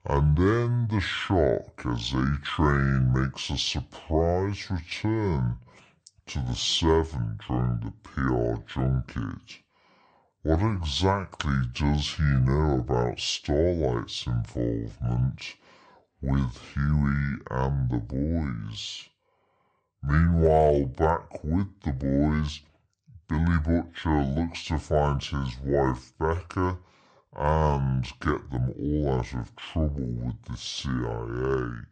And then the shock as A Train makes a surprise return to the Seven during the PR junket. What exactly does he know about Starlight's involvement with Huey and the boys? Meanwhile, back with the boys, Billy Butcher looks to find his wife Becca and get them all out of trouble with the CIA,